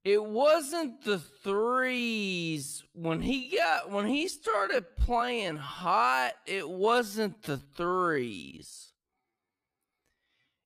It wasn't the threes. When he got when he started playing hot, it wasn't the threes.